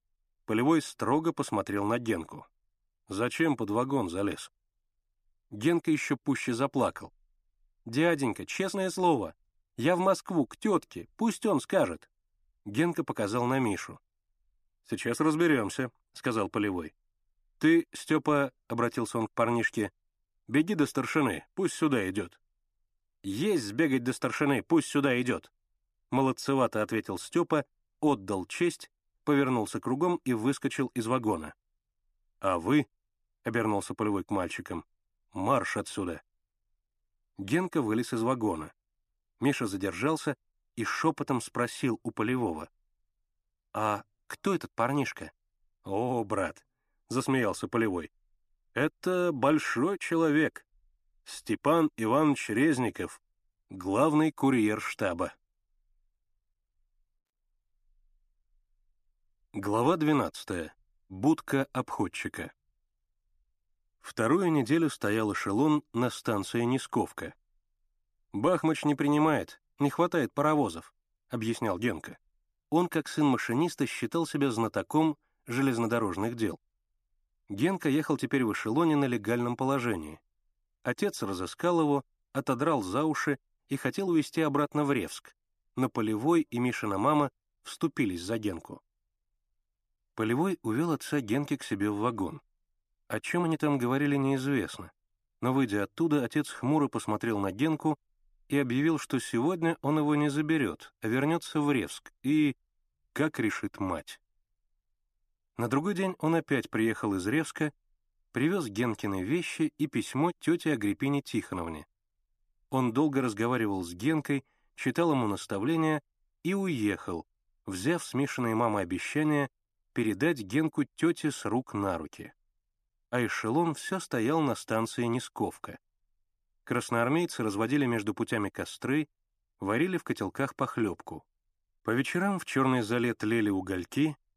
Полевой строго посмотрел на Генку. «Зачем под вагон залез?» Генка еще пуще заплакал. «Дяденька, честное слово, я в Москву, к тетке, пусть он скажет!» Генка показал на Мишу. «Сейчас разберемся», — сказал Полевой. «Ты, Степа», — обратился он к парнишке, — «беги до старшины, пусть сюда идет». «Есть сбегать до старшины, пусть сюда идет», — молодцевато ответил Степа, отдал честь, повернулся кругом и выскочил из вагона. «А вы?» — обернулся полевой к мальчикам. «Марш отсюда!» Генка вылез из вагона. Миша задержался и шепотом спросил у полевого. «А кто этот парнишка?» «О, брат!» — засмеялся полевой. «Это большой человек!» Степан Иванович Резников, главный курьер штаба. Глава 12. Будка обходчика. Вторую неделю стоял эшелон на станции Нисковка. «Бахмач не принимает, не хватает паровозов», — объяснял Генка. Он, как сын машиниста, считал себя знатоком железнодорожных дел. Генка ехал теперь в эшелоне на легальном положении. Отец разыскал его, отодрал за уши и хотел увезти обратно в Ревск. Но Полевой и Мишина мама вступились за Генку. Полевой увел отца Генки к себе в вагон. О чем они там говорили, неизвестно. Но, выйдя оттуда, отец хмуро посмотрел на Генку и объявил, что сегодня он его не заберет, а вернется в Ревск. И как решит мать? На другой день он опять приехал из Ревска, привез Генкины вещи и письмо тете Агриппине Тихоновне. Он долго разговаривал с Генкой, читал ему наставления и уехал, взяв смешанные мамы обещания – передать Генку тете с рук на руки. А эшелон все стоял на станции Нисковка. Красноармейцы разводили между путями костры, варили в котелках похлебку. По вечерам в черный зале тлели угольки,